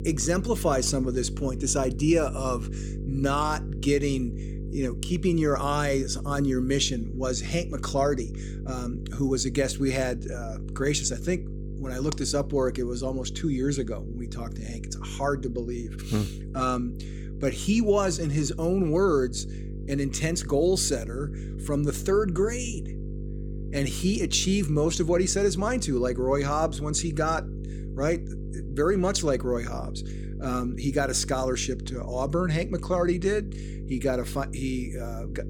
exemplifies some of this point, this idea of not getting, you know, keeping your eyes on your mission was Hank McClarty, um, who was a guest we had, uh, gracious, I think when i looked this up work it was almost two years ago when we talked to hank it's hard to believe hmm. um, but he was in his own words an intense goal setter from the third grade and he achieved most of what he set his mind to like roy hobbs once he got right very much like roy hobbs um, he got a scholarship to Auburn. Hank McClarty did. He got a fi- he uh, got,